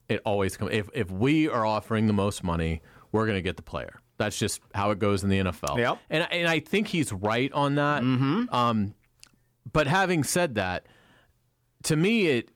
It always comes if, if we are offering the most money, we're going to get the player. That's just how it goes in the NFL. Yep. And, and I think he's right on that. Mm-hmm. Um. But, having said that to me it